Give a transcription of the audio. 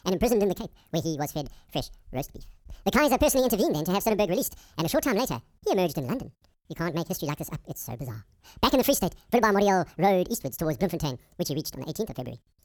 and imprisoned in the cape where he was fed fresh roast beef the kaiser personally intervened then to have stonemberg released and a short time later he emerged in london. you can't make history like this up it's so bizarre back in the free state villebein moriel rode eastwards towards bloemfontein. Which he reached on the 18th of February.